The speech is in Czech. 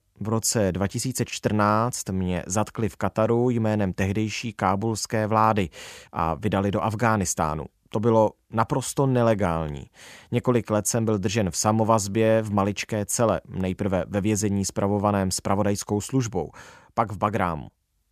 V roce 2014 mě zatkli v Kataru jménem tehdejší kábulské vlády a vydali do Afghánistánu. To bylo naprosto nelegální. Několik let jsem byl držen v samovazbě v maličké cele, nejprve ve vězení spravovaném spravodajskou službou, pak v Bagrámu.